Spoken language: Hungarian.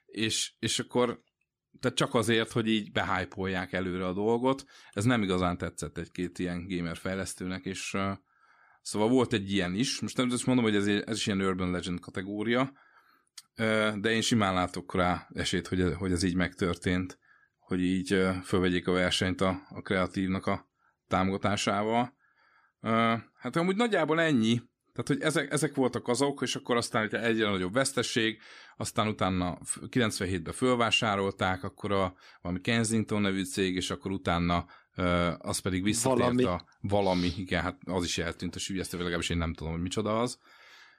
és, és akkor tehát csak azért, hogy így behájpolják előre a dolgot, ez nem igazán tetszett egy-két ilyen gamer fejlesztőnek és uh, szóval volt egy ilyen is most nem mondom, hogy ez, ez is ilyen urban legend kategória uh, de én simán látok rá hogy hogy ez így megtörtént hogy így fölvegyék a versenyt a, a kreatívnak a támogatásával. Uh, hát amúgy nagyjából ennyi. Tehát, hogy ezek, ezek voltak azok, és akkor aztán, egyre nagyobb vesztesség, aztán utána 97-ben fölvásárolták, akkor a valami Kensington nevű cég, és akkor utána uh, az pedig visszatért a valami. valami, igen, hát az is eltűnt a sűrűsztő, legalábbis én nem tudom, hogy micsoda az.